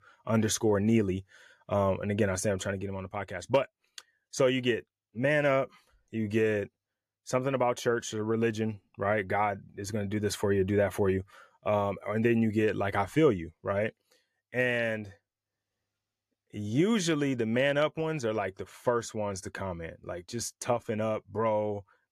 underscore neely. Um, and again, I say I'm trying to get him on the podcast. But so you get man up, you get something about church or religion, right? God is gonna do this for you, do that for you. Um, and then you get like I feel you, right? And Usually, the man up ones are like the first ones to comment. Like, just toughen up, bro.